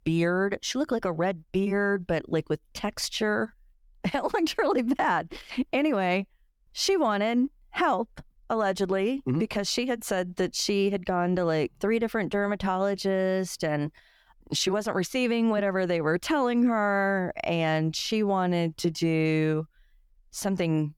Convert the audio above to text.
beard she looked like a red beard but like with texture it looked really bad. Anyway, she wanted help, allegedly, mm-hmm. because she had said that she had gone to like three different dermatologists and she wasn't receiving whatever they were telling her. And she wanted to do something